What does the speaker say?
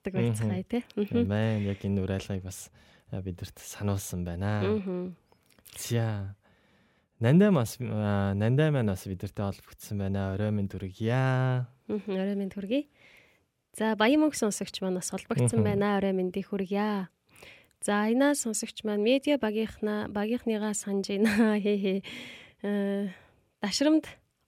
байх mm ёстой -hmm. тийм ээ. Ааман яг энэ уриалгыг бас бидэрт сануулсан байна аа. Mm аа. -hmm. За. Нандамаас аа Нандамаас бидэртээ олгцсон байна аа. Орой мэн дүргийа. Аа mm орой -hmm. мэн дүргий. За баян мөнхсөн усагч манас олгцсон байна аа. Орой мэн дээ хүргье аа. За энийн сонсогч маань медиа багийнхнаа багийнхныгаас анжийна. Хе хэ. Э ташрамд